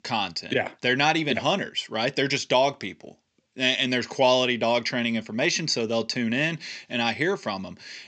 content. Yeah. They're not even yeah. hunters, right? They're just dog people. And there's quality dog training information. So they'll tune in and I hear from them.